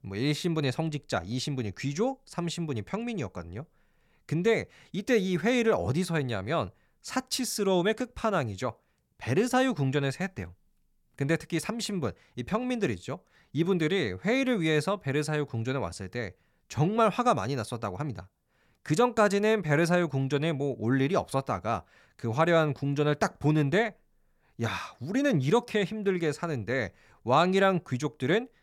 뭐 1신분이 성직자, 2신분이 귀족, 3신분이 평민이었거든요. 근데 이때 이 회의를 어디서 했냐면 사치스러움의 극판왕이죠 베르사유 궁전에서 했대요 근데 특히 30분 이 평민들이죠 이분들이 회의를 위해서 베르사유 궁전에 왔을 때 정말 화가 많이 났었다고 합니다 그전까지는 베르사유 궁전에 뭐올 일이 없었다가 그 화려한 궁전을 딱 보는데 야 우리는 이렇게 힘들게 사는데 왕이랑 귀족들은